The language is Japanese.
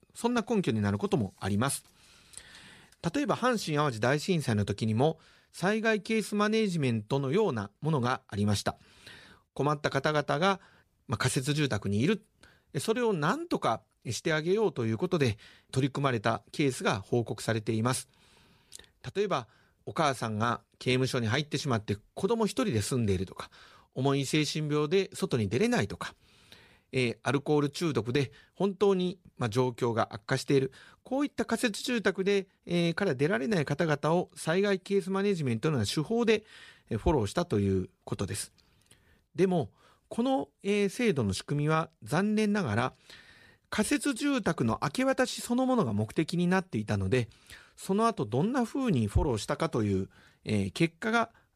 。そんな根拠になることもあります。例えば、阪神淡路大震災の時にも災害ケースマネジメントのようなものがありました。困った方々が、まあ、仮設住宅にいる。それを何とかしてあげようということで取り組まれたケースが報告されています。例えば、お母さんが刑務所に入ってしまって子供一人で住んでいるとか、重い精神病で外に出れないとか、え、アルコール中毒で本当に状況が悪化している。こういった仮設住宅で、え、から出られない方々を災害ケースマネジメントのような手法でフォローしたということです。でも、この制度の仕組みは残念ながら、仮設住宅の明け渡しそのものが目的になっていたので、その後どんな風にフォローしたかという、え、結果が